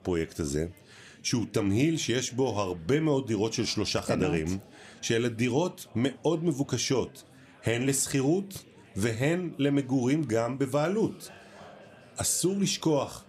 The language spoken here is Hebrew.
הזה, שהוא תמהיל שיש בו הרבה מאוד דירות של שלושה חדרים, שאלה דירות מאוד מבוקשות, הן לשכירות והן למגורים גם בבעלות. אסור לשכוח